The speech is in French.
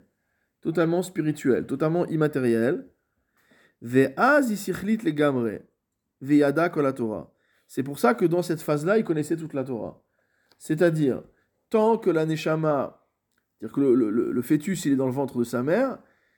totalement spirituel, totalement immatériel. Ve y le Torah. C'est pour ça que dans cette phase-là, il connaissait toute la Torah. C'est-à-dire tant que la neshama c'est-à-dire que le, le, le fœtus, il est dans le ventre de sa mère,